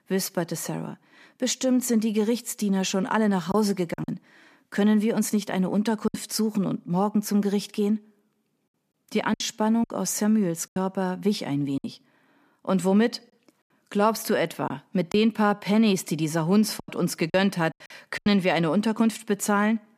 wisperte Sarah. Bestimmt sind die Gerichtsdiener schon alle nach Hause gegangen. Können wir uns nicht eine Unterkunft suchen und morgen zum Gericht gehen? Die Anspannung aus Samuels Körper wich ein wenig. Und womit? Glaubst du etwa, mit den paar Pennies, die dieser fort uns gegönnt hat, können wir eine Unterkunft bezahlen?